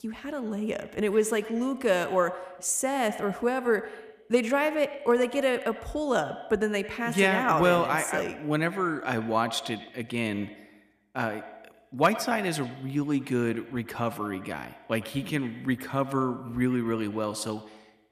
you had a layup and it was like luca or seth or whoever they drive it, or they get a, a pull up, but then they pass yeah, it out. Yeah. Well, and it's I, like- I whenever I watched it again, uh, Whiteside is a really good recovery guy. Like he mm-hmm. can recover really, really well. So